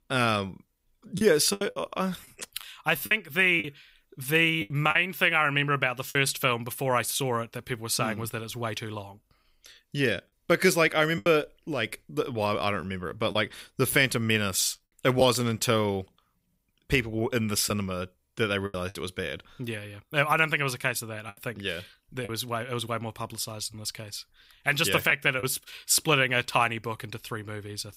yeah, so I, uh, I think the the main thing I remember about the first film before I saw it that people were saying hmm. was that it's way too long. Yeah, because like I remember like Well, I don't remember it, but like the Phantom Menace, it wasn't until people were in the cinema. That they realised it was bad. Yeah, yeah. I don't think it was a case of that. I think yeah. there was way, it was way more publicised in this case, and just yeah. the fact that it was splitting a tiny book into three movies. I